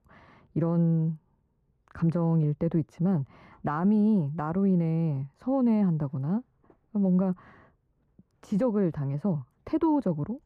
이런 감정일 때도 있지만, 남이 나로 인해 서운해 한다거나 뭔가 지적을 당해서 태도적으로